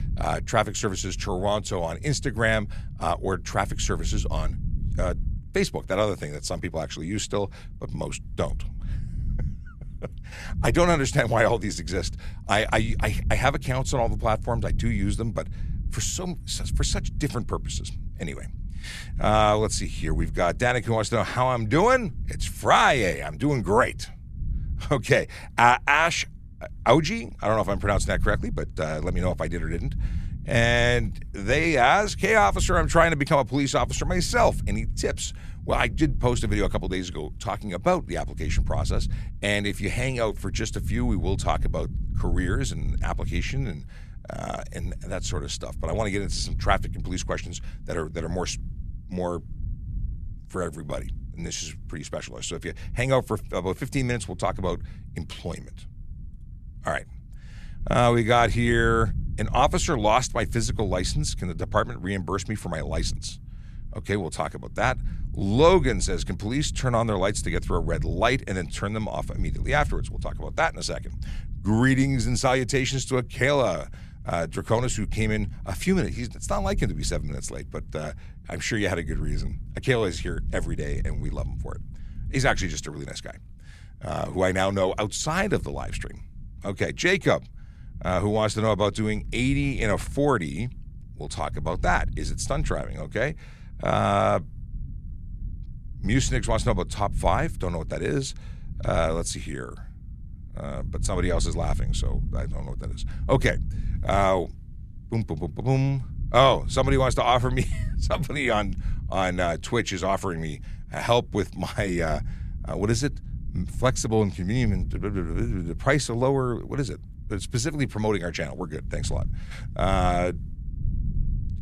Traffic Services Toronto on Instagram, uh, or Traffic Services on uh, Facebook, that other thing that some people actually use still, but most don't. I don't understand why all these exist. I, I, I have accounts on all the platforms, I do use them, but for, so, for such different purposes. Anyway, uh, let's see here. We've got Danica who wants to know how I'm doing. It's Friday. I'm doing great. Okay. Uh, Ash, uh, I don't know if I'm pronouncing that correctly, but uh, let me know if I did or didn't. And they ask, hey, officer, I'm trying to become a police officer myself. Any tips? Well, I did post a video a couple of days ago talking about the application process. And if you hang out for just a few, we will talk about careers and application and uh, and that sort of stuff, but I want to get into some traffic and police questions that are that are more, more, for everybody. And this is pretty specialized. So if you hang out for about fifteen minutes, we'll talk about employment. All right. Uh, we got here. An officer lost my physical license. Can the department reimburse me for my license? Okay, we'll talk about that. Logan says, can police turn on their lights to get through a red light and then turn them off immediately afterwards? We'll talk about that in a second. Greetings and salutations to Akela. Uh, Draconis, who came in a few minutes, He's, it's not like him to be seven minutes late, but uh, I'm sure you had a good reason. Akela is here every day and we love him for it. He's actually just a really nice guy, uh, who I now know outside of the live stream. Okay. Jacob, uh, who wants to know about doing 80 in a 40, we'll talk about that. Is it stunt driving? Okay. Uh, Musenix wants to know about top five. Don't know what that is. Uh, let's see here. Uh, but somebody else is laughing, so I don't know what that is. Okay. Uh, boom, boom, boom, boom! Oh, somebody wants to offer me. Somebody on on uh, Twitch is offering me help with my uh, uh, what is it? Flexible and convenient. And the price of lower. What is it? But specifically promoting our channel. We're good. Thanks a lot. Uh,